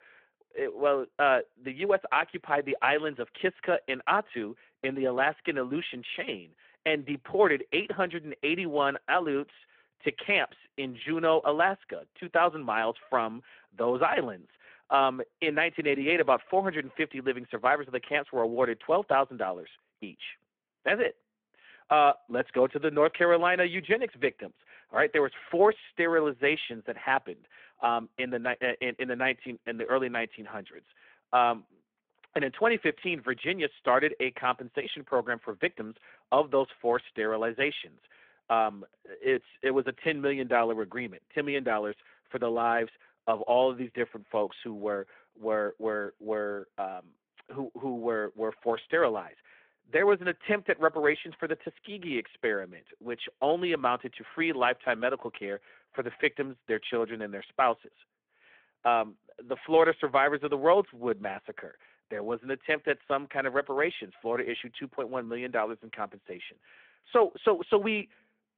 It, well, uh, the U.S. occupied the islands of Kiska and Atu in the Alaskan Aleutian chain and deported 881 Aleuts to camps in Juneau, Alaska, 2,000 miles from those islands. Um, in 1988, about 450 living survivors of the camps were awarded $12,000 each. That's it. Uh, let's go to the North Carolina eugenics victims. All right, there was four sterilizations that happened um, in the ni- in, in the nineteen in the early nineteen hundreds, um, and in twenty fifteen Virginia started a compensation program for victims of those forced sterilizations. Um, it's it was a ten million dollar agreement, ten million dollars for the lives of all of these different folks who were were were were um, who who were were forced sterilized. There was an attempt at reparations for the Tuskegee experiment, which only amounted to free lifetime medical care for the victims, their children, and their spouses. Um, the Florida survivors of the World's would Massacre. There was an attempt at some kind of reparations. Florida issued two point one million dollars in compensation. So, so, so we